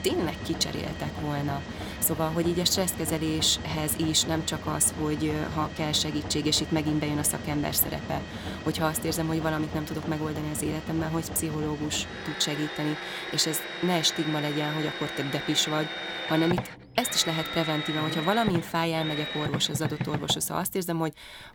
tényleg kicseréltek volna. Szóval, hogy így a stresszkezeléshez is nem csak az, hogy ha kell segítség, és itt megint bejön a szakember szerepe. Hogyha azt érzem, hogy valamit nem tudok megoldani az életemben, hogy pszichológus tud segíteni, és ez ne stigma legyen, hogy akkor te depis vagy, hanem itt ezt is lehet preventíven, uh-huh. hogyha valami fáj, elmegyek orvoshoz, az adott orvoshoz, ha azt érzem, hogy